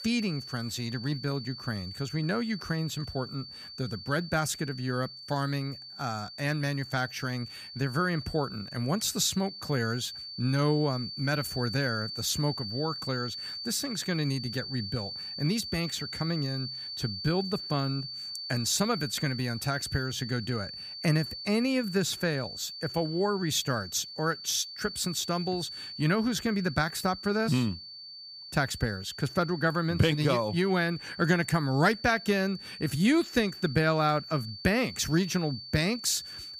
Feeding frenzy to rebuild Ukraine because we know Ukraine's important. They're the breadbasket of Europe, farming uh, and manufacturing. They're very important. And once the smoke clears, no um, metaphor there, if the smoke of war clears, this thing's going to need to get rebuilt. And these banks are coming in to build the fund, and some of it's going to be on taxpayers who go do it. And if any of this fails, if a war restarts or it trips and stumbles, you know who's going to be the backstop for this? Mm taxpayers because federal government and the U- un are going to come right back in if you think the bailout of banks regional banks